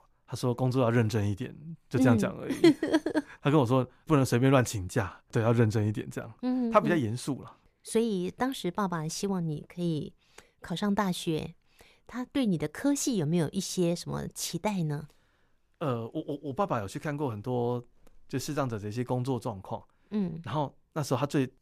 他说工作要认真一点，就这样讲而已。嗯、他跟我说不能随便乱请假，对，要认真一点这样。嗯,嗯,嗯，他比较严肃了。所以当时爸爸希望你可以考上大学，他对你的科系有没有一些什么期待呢？呃，我我我爸爸有去看过很多就视障者的一些工作状况，嗯，然后那时候他最